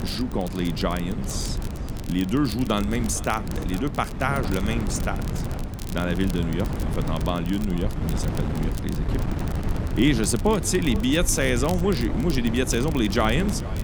jouent contre les Giants. Les deux jouent dans le même stade. Les deux partagent le même stade dans la ville de New York. En fait, en banlieue de New York, mais ils s'appellent New York les équipes. Et je sais pas, tu sais, les billets de saison. Moi j'ai, moi, j'ai des billets de saison pour les Giants.